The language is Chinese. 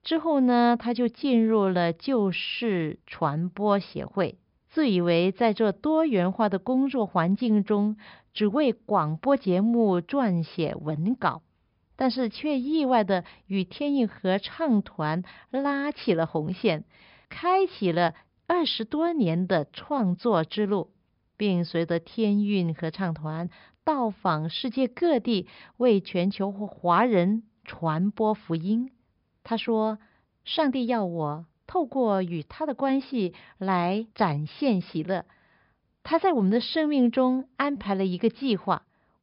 之后呢，她就进入了旧式传播协会。自以为在这多元化的工作环境中，只为广播节目撰写文稿，但是却意外的与天韵合唱团拉起了红线，开启了二十多年的创作之路，并随着天韵合唱团到访世界各地，为全球华人传播福音。他说：“上帝要我。”透过与他的关系来展现喜乐，他在我们的生命中安排了一个计划